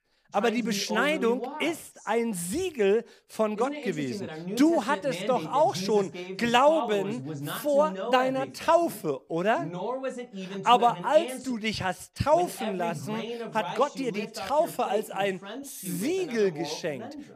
aber die Beschneidung ist ein Siegel von Gott gewesen. Du hattest doch auch schon Glauben vor deiner Taufe, oder? Aber als du dich hast taufen lassen, hat Gott dir die Taufe als ein Siegel geschenkt.